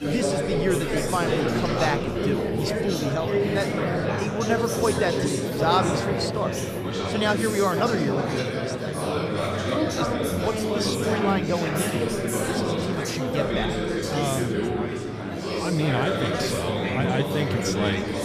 This is the year that they finally come back and do it. He's fully healthy. And that they were never quite that team. It was obvious from the start. So now here we are another year removed from this thing. Uh, is what's the storyline going in here that this is a team that should get back? Um I mean, I think so. I I think it's like